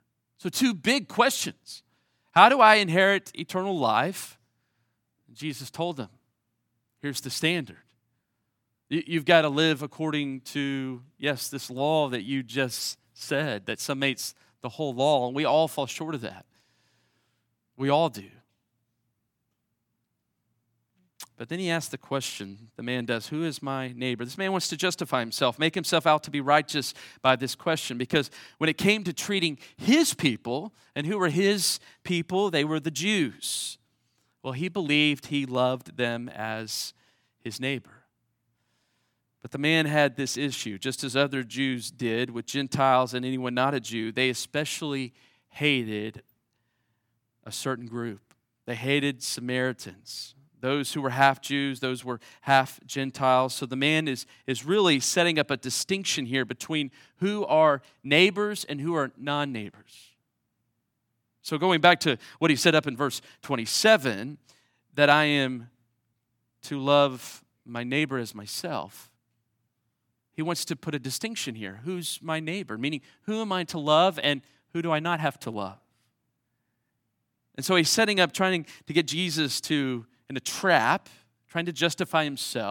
so two big questions how do I inherit eternal life? Jesus told them, Here's the standard. You've got to live according to, yes, this law that you just said that summates the whole law. And we all fall short of that. We all do. But then he asked the question, the man does, who is my neighbor? This man wants to justify himself, make himself out to be righteous by this question, because when it came to treating his people, and who were his people, they were the Jews. Well, he believed he loved them as his neighbor. But the man had this issue, just as other Jews did with Gentiles and anyone not a Jew, they especially hated a certain group, they hated Samaritans. Those who were half Jews, those who were half Gentiles. So the man is, is really setting up a distinction here between who are neighbors and who are non neighbors. So going back to what he set up in verse 27, that I am to love my neighbor as myself, he wants to put a distinction here. Who's my neighbor? Meaning, who am I to love and who do I not have to love? And so he's setting up, trying to get Jesus to. In a trap, trying to justify